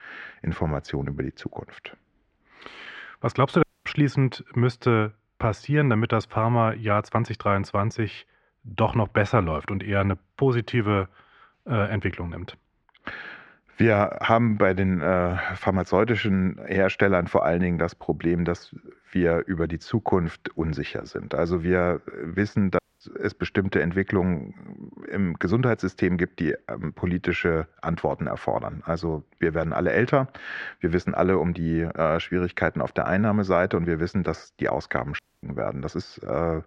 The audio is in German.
Information über die Zukunft. Was glaubst du denn abschließend müsste passieren, damit das Pharma-Jahr 2023 doch noch besser läuft und eher eine positive äh, Entwicklung nimmt? wir haben bei den äh, pharmazeutischen herstellern vor allen dingen das problem dass wir über die zukunft unsicher sind also wir wissen dass es bestimmte entwicklungen im gesundheitssystem gibt die ähm, politische antworten erfordern also wir werden alle älter wir wissen alle um die äh, schwierigkeiten auf der einnahmeseite und wir wissen dass die ausgaben steigen werden das ist äh,